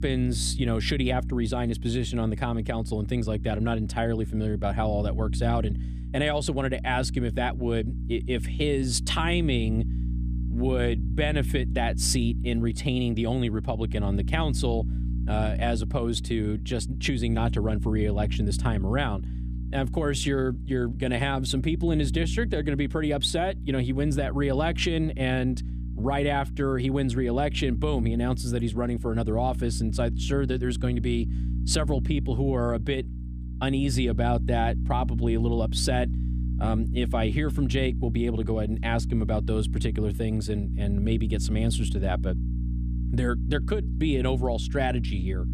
You know, should he have to resign his position on the Common Council and things like that? I'm not entirely familiar about how all that works out, and and I also wanted to ask him if that would, if his timing would benefit that seat in retaining the only Republican on the council uh, as opposed to just choosing not to run for reelection this time around. And of course, you're you're going to have some people in his district that are going to be pretty upset. You know, he wins that re-election, and right after he wins re-election, boom, he announces that he's running for another office, and so I'm sure that there's going to be several people who are a bit uneasy about that, probably a little upset. Um, if I hear from Jake, we'll be able to go ahead and ask him about those particular things and and maybe get some answers to that. But there there could be an overall strategy here.